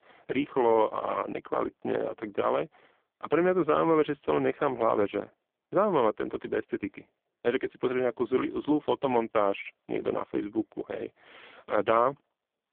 rýchlo a nekvalitne a tak ďalej. A pre mňa je to zaujímavé, že si to len nechám v hlave, že zaujímavá tento typ estetiky. Hej, že keď si pozrieš nejakú zl- zl- zlú fotomontáž, niekto na Facebooku, hej, a dá.